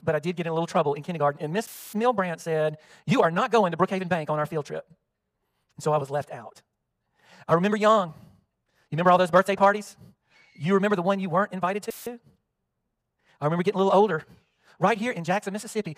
but I did get in a little trouble in kindergarten. And Miss Milbrant said, You are not going to Brookhaven Bank on our field trip. And so I was left out. I remember young. You remember all those birthday parties? You remember the one you weren't invited to? I remember getting a little older. Right here in Jackson, Mississippi,